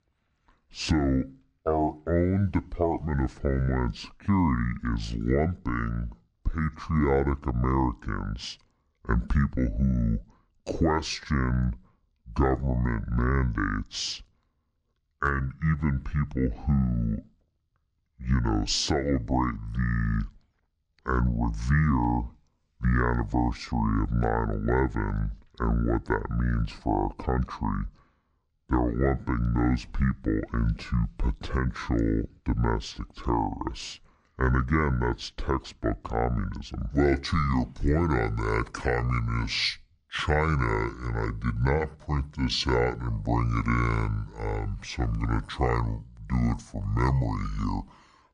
So our own Department of Homeland Security is lumping patriotic Americans and people who question government mandates and even people who, you know, celebrate the and revere the anniversary of 9/11 and what that means for our country. They're lumping those people into potential domestic terrorists. And again, that's textbook communism. Well, to your point on that, communist China, and I did not print this out and bring it in, um, so I'm going to try and do it from memory here.